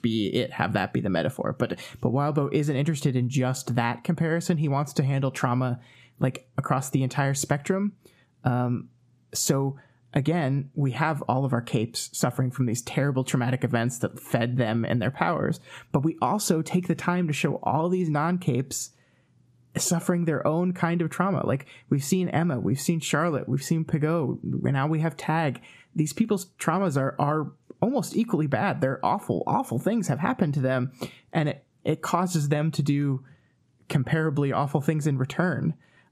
be it, have that be the metaphor. But but Wildbow isn't interested in just that comparison. He wants to handle trauma like across the entire spectrum. Um so again, we have all of our capes suffering from these terrible traumatic events that fed them and their powers, but we also take the time to show all these non-capes suffering their own kind of trauma. Like we've seen Emma, we've seen Charlotte, we've seen Pigot, and now we have Tag these people's traumas are, are almost equally bad. they're awful awful things have happened to them and it, it causes them to do comparably awful things in return